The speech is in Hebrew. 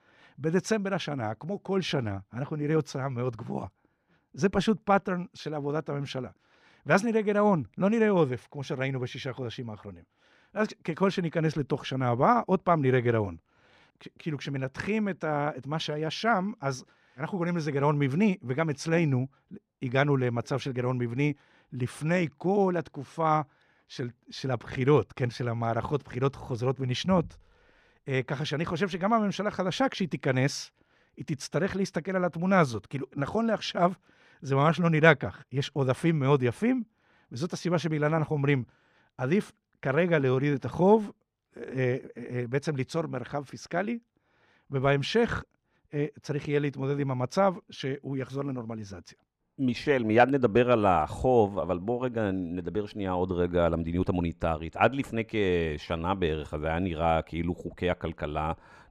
בדצמבר השנה, כמו כל שנה, אנחנו נראה הוצאה מאוד גבוהה. זה פשוט pattern של עבודת הממשלה. ואז נראה גירעון, לא נראה עודף, כמו שראינו בשישה חודשים האחרונים. אז ככל שניכנס לתוך שנה הבאה, עוד פעם נראה גירעון. כאילו, כשמנתחים את, ה- את מה שהיה שם, אז אנחנו קוראים לזה גירעון מבני, וגם אצלנו הגענו למצב של גירעון מבני לפני כל התקופה. של, של הבחירות, כן, של המערכות בחירות חוזרות ונשנות, אה, ככה שאני חושב שגם הממשלה החדשה, כשהיא תיכנס, היא תצטרך להסתכל על התמונה הזאת. כאילו, נכון לעכשיו, זה ממש לא נראה כך. יש עודפים מאוד יפים, וזאת הסיבה שבגללנו אנחנו אומרים, עדיף כרגע להוריד את החוב, אה, אה, בעצם ליצור מרחב פיסקלי, ובהמשך אה, צריך יהיה להתמודד עם המצב שהוא יחזור לנורמליזציה. מישל, מיד נדבר על החוב, אבל בואו רגע נדבר שנייה עוד רגע על המדיניות המוניטרית. עד לפני כשנה בערך, אז היה נראה כאילו חוקי הכלכלה